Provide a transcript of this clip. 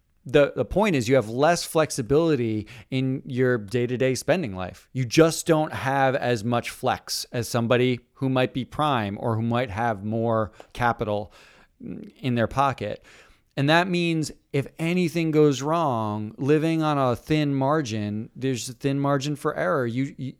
the the point is you have less flexibility in your day-to-day spending life you just don't have as much flex as somebody who might be prime or who might have more capital in their pocket and that means if anything goes wrong living on a thin margin there's a thin margin for error you